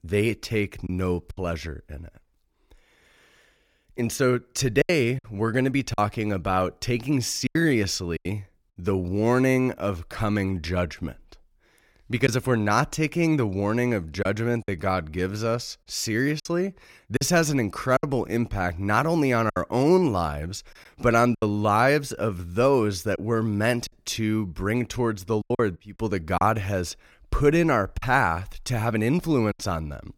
They take no pleasure in it. And so today we're going to be talking about taking seriously the warning of coming judgment. Because if we're not taking the warning of judgment that God gives us seriously, this has an incredible impact not only on our own lives, but on the lives of those that we're meant to bring towards the Lord, people that God has. Put in our path to have an influence on them.